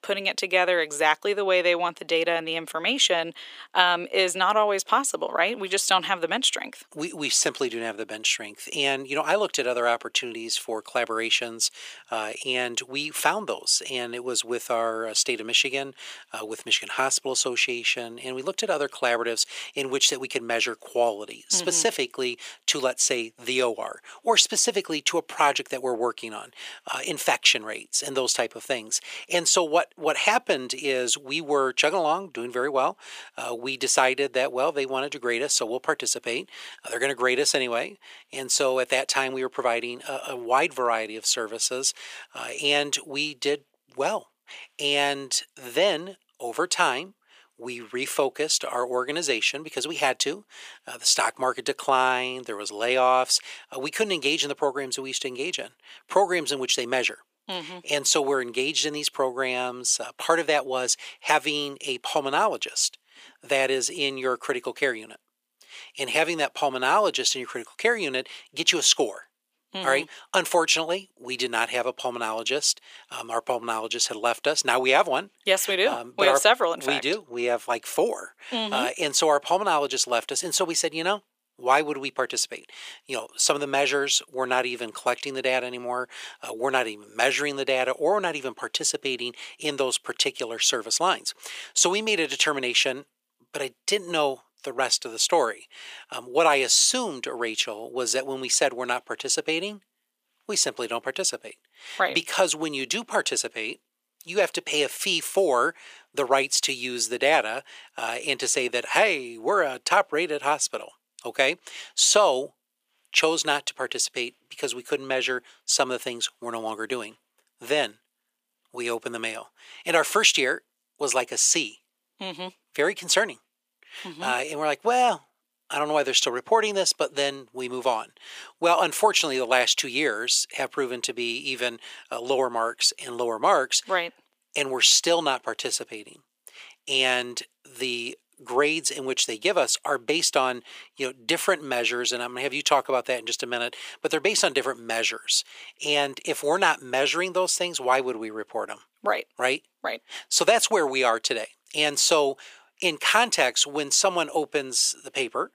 putting it together exactly the way they want the data and the information um, is not always possible, right? We just don't have the bench strength. We, we simply do not have the bench strength. And, you know, I looked at other opportunities for collaborations uh, and we found those. And it was with our state of Michigan, uh, with Michigan Hospital Association, and we looked at other collaboratives in which that we can measure quality mm-hmm. specifically to let's say the OR or specifically to a project that we're working on, uh, infection rates and those type of things. And so what what happened is we were chugging along, doing very well. Uh, we decided that well they wanted to grade us, so we'll participate. Uh, they're going to grade us anyway. And so at that time we were providing a, a wide variety of services, uh, and we did well. And then over time. We refocused our organization because we had to. Uh, the stock market declined. There was layoffs. Uh, we couldn't engage in the programs that we used to engage in. Programs in which they measure. Mm-hmm. And so we're engaged in these programs. Uh, part of that was having a pulmonologist that is in your critical care unit, and having that pulmonologist in your critical care unit get you a score. Mm-hmm. All right, unfortunately, we did not have a pulmonologist. Um, our pulmonologist had left us. Now we have one, yes, we do. Um, we have our, several, in fact, we do. We have like four, mm-hmm. uh, and so our pulmonologist left us. And so we said, you know, why would we participate? You know, some of the measures we're not even collecting the data anymore, uh, we're not even measuring the data, or we're not even participating in those particular service lines. So we made a determination, but I didn't know. The rest of the story. Um, what I assumed, Rachel, was that when we said we're not participating, we simply don't participate. right? Because when you do participate, you have to pay a fee for the rights to use the data uh, and to say that, hey, we're a top-rated hospital, okay? So chose not to participate because we couldn't measure some of the things we're no longer doing. Then we opened the mail. And our first year was like a C. Mm-hmm. very concerning. Mm-hmm. Uh, and we're like, well, I don't know why they're still reporting this, but then we move on. Well, unfortunately, the last two years have proven to be even uh, lower marks and lower marks, right? And we're still not participating. And the grades in which they give us are based on you know different measures, and I'm going to have you talk about that in just a minute. But they're based on different measures, and if we're not measuring those things, why would we report them? Right, right, right. So that's where we are today, and so. In context, when someone opens the paper